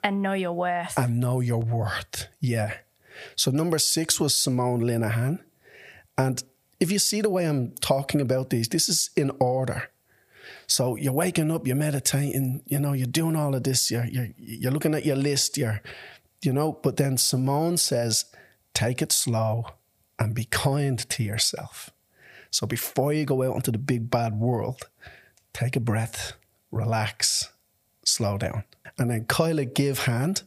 your worth. And know your worth. Yeah. So number six was Simone Linehan. And if you see the way I'm talking about these, this is in order so you're waking up you're meditating you know you're doing all of this you're, you're, you're looking at your list you you know but then simone says take it slow and be kind to yourself so before you go out into the big bad world take a breath relax slow down and then kyla give hand